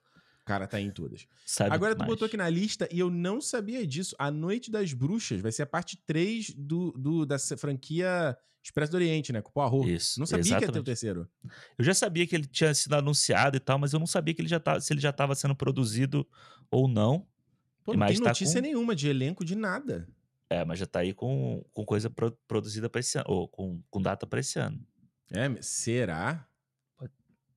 O cara tá aí em todas. Sabe Agora tu mais. botou aqui na lista e eu não sabia disso. A Noite das Bruxas vai ser a parte 3 do, do da franquia Expresso do Oriente, né, com o Poirot. Isso, não sabia exatamente. que ia ter o terceiro. Eu já sabia que ele tinha sido anunciado e tal, mas eu não sabia que ele já estava tá, se ele já tava sendo produzido ou não. Não tem tá notícia com... nenhuma de elenco de nada. É, mas já tá aí com, com coisa pro, produzida pra esse ano, ou com, com data pra esse ano. É, será?